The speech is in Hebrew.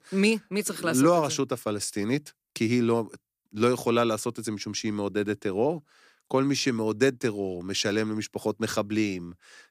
מי? מי צריך לעשות לא את זה? לא הרשות הפלסטינית, כי היא לא, לא יכולה לעשות את זה משום שהיא מעודדת טרור. כל מי שמעודד טרור, משלם למשפחות מחבלים,